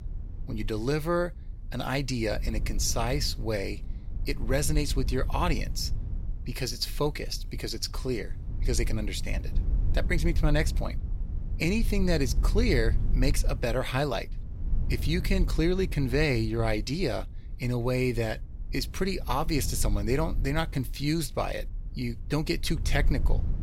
When you deliver an idea in a concise way, it resonates with your audience because it's focused, because it's clear, because they can understand it. That brings me to my next point. Anything that is clear makes a better highlight. If you can clearly convey your idea in a way that is pretty obvious to someone, they don't, they're not confused by it. You don't get too technical.